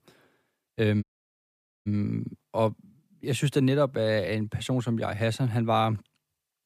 og jeg synes, det er netop af, af en person som jeg Hassan, han var jo